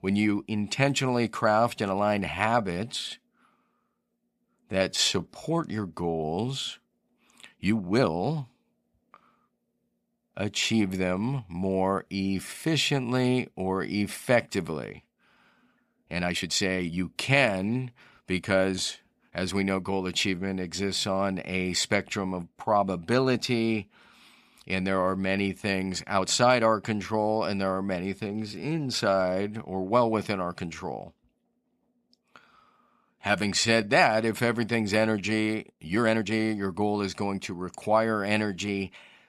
when you intentionally craft and align habits that support your goals, you will achieve them more efficiently or effectively. And I should say you can, because as we know, goal achievement exists on a spectrum of probability. And there are many things outside our control and there are many things inside or well within our control. Having said that, if everything's energy, your energy, your goal is going to require energy.